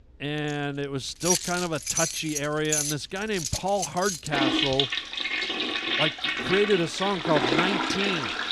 and it was still kind of a touchy area. And this guy named Paul Hardcastle, like, created a song called "19."